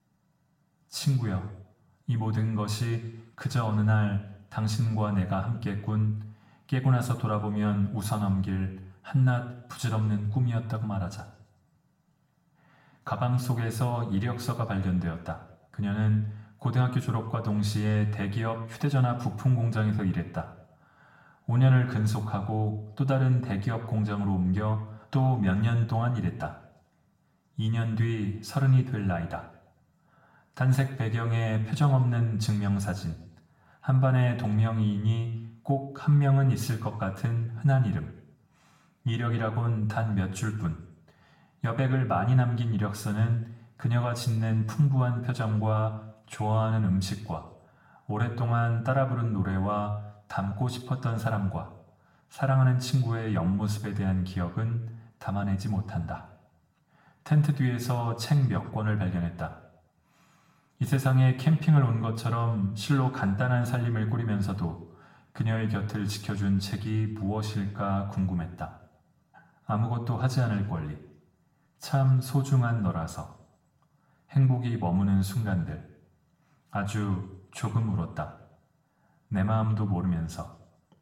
친구여, 이 모든 것이 그저 어느 날 당신과 내가 함께 꾼 깨고 나서 돌아보면 우어넘길 한낱 부질없는 꿈이었다고 말하자. 가방 속에서 이력서가 발견되었다. 그녀는 고등학교 졸업과 동시에 대기업 휴대전화 부품 공장에서 일했다. 5년을 근속하고 또 다른 대기업 공장으로 옮겨 또몇년 동안 일했다. 2년 뒤 서른이 될 나이다. 단색 배경의 표정 없는 증명사진, 한반에 동명이인이 꼭한 명은 있을 것 같은 흔한 이름, 이력이라곤 단몇 줄뿐. 여백을 많이 남긴 이력서는 그녀가 짓는 풍부한 표정과 좋아하는 음식과 오랫동안 따라 부른 노래와 닮고 싶었던 사람과. 사랑하는 친구의 옆모습에 대한 기억은 담아내지 못한다. 텐트 뒤에서 책몇 권을 발견했다. 이 세상에 캠핑을 온 것처럼 실로 간단한 살림을 꾸리면서도 그녀의 곁을 지켜준 책이 무엇일까 궁금했다. 아무것도 하지 않을 권리. 참 소중한 너라서. 행복이 머무는 순간들. 아주 조금 울었다. 내 마음도 모르면서.